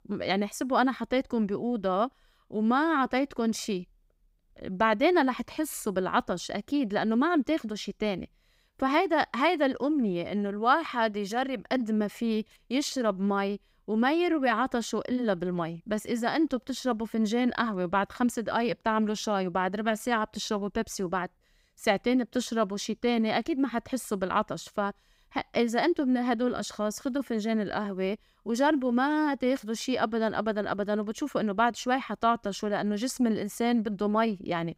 يعني حسبوا انا حطيتكم بأوضة وما عطيتكم شي بعدين رح تحسوا بالعطش اكيد لانه ما عم تاخدوا شي تاني فهيدا هيدا الامنية انه الواحد يجرب قد ما فيه يشرب مي وما يروي عطشه الا بالمي، بس اذا أنتو بتشربوا فنجان قهوه وبعد خمس دقائق بتعملوا شاي وبعد ربع ساعه بتشربوا بيبسي وبعد ساعتين بتشربوا شي تاني اكيد ما حتحسوا بالعطش ف اذا انتم من هدول الاشخاص خذوا فنجان القهوه وجربوا ما تاخذوا شيء ابدا ابدا ابدا وبتشوفوا انه بعد شوي حتعطشوا لانه جسم الانسان بده مي يعني